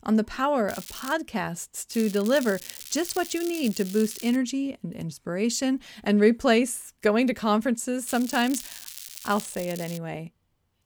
on the power of podcasts to deliver just what you need to boost energy and inspiration and replace going to conferences sometimes. I'll say it anyway.